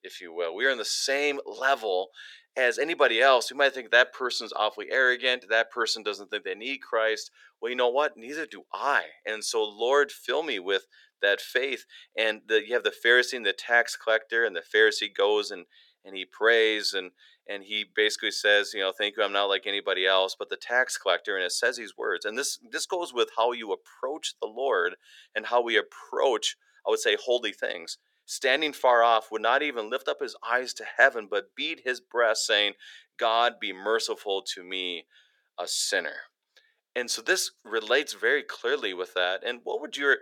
if you will, we are on the same level as anybody else you might think that person's awfully arrogant that person doesn't think they need christ well you know what neither do i and so lord fill me with that faith and the, you have the pharisee and the tax collector and the pharisee goes and, and he prays and, and he basically says you know thank you i'm not like anybody else but the tax collector and it says these words and this, this goes with how you approach the lord and how we approach i would say holy things Standing far off, would not even lift up his eyes to heaven, but beat his breast, saying, "God, be merciful to me, a sinner." And so this relates very clearly with that. And what would your